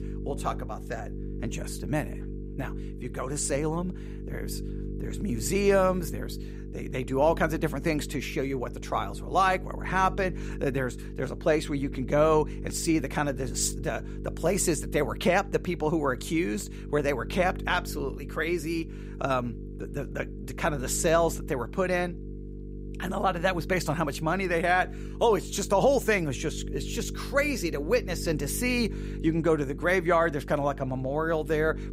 we'll talk about that in just a minute now if you go to salem there's there's museums. There's they, they do all kinds of different things to show you what the trials were like, what happened. There's there's a place where you can go and see the kind of the, the the places that they were kept, the people who were accused, where they were kept. Absolutely crazy. Um, the the, the kind of the cells that they were put in. And a lot of that was based on how much money they had. Oh, it's just the whole thing was just, it's just crazy to witness and to see. You can go to the graveyard. There's kind of like a memorial there